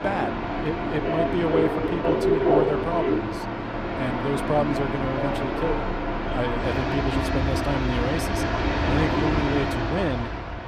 bad. It, it might be a way for people to ignore their problems, and those problems are going to eventually kill them. I, I think people should spend less time in the Oasis. I think the only way to win